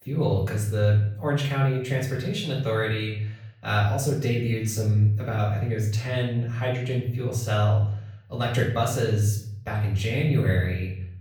fuel because the Orange County Transportation Authority uh, also debuted some about I think it was ten hydrogen fuel cell electric buses back in January.